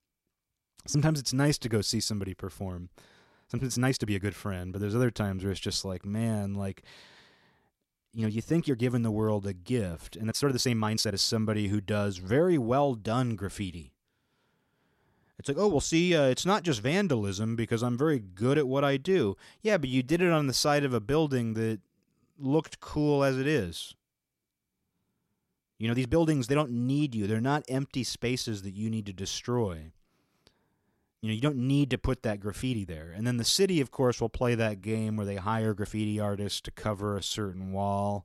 Sometimes it's nice to go see somebody perform. Sometimes it's nice to be a good friend, but there's other times where it's just like, man, like, you know, you think you're giving the world a gift, and that's sort of the same mindset as somebody who does very well done graffiti. It's like, oh, well, see, uh, it's not just vandalism because I'm very good at what I do. Yeah, but you did it on the side of a building that looked cool as it is. You know, these buildings, they don't need you. They're not empty spaces that you need to destroy. You know, you don't need to put that graffiti there. And then the city, of course, will play that game where they hire graffiti artists to cover a certain wall